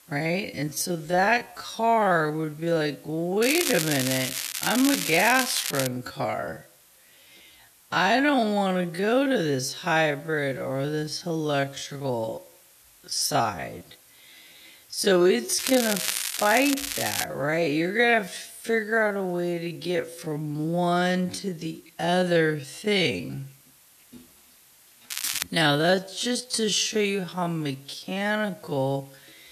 right? And so that car would be like, Well, wait a minute, I'm a gas run car. I don't want to go to this hybrid or this electrical side. So it's gonna fight that, right? You're gonna have to figure out a way to get from one to the other thing. Now that's just to show you how mechanical.